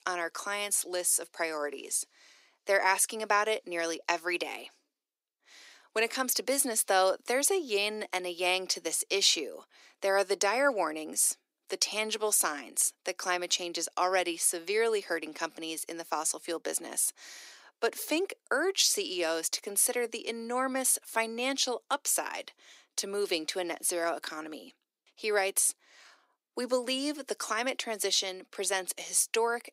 on our clients' lists of priorities. They're asking about it nearly every day. When it comes to business, though, there's a yin and a yang to this issue. There are the dire warnings. The tangible signs that climate change is already severely hurting companies in the fossil fuel business. But Fink urged CEOs to consider the enormous financial upside to moving to a net zero economy. He writes We believe the climate transition presents a historic